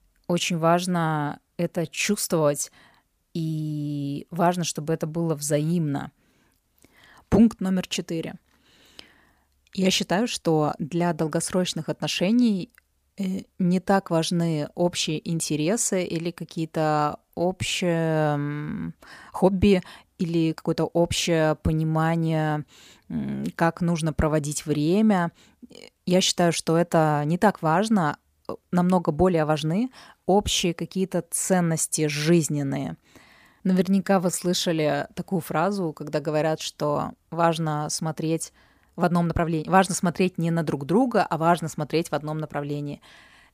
Очень важно это чувствовать, и важно, чтобы это было взаимно. Пункт номер четыре. Я считаю, что для долгосрочных отношений, не так важны общие интересы или какие-то общие хобби или какое-то общее понимание, как нужно проводить время. Я считаю, что это не так важно. Намного более важны общие какие-то ценности жизненные. Наверняка вы слышали такую фразу, когда говорят, что важно смотреть в одном направлении. Важно смотреть не на друг друга, а важно смотреть в одном направлении.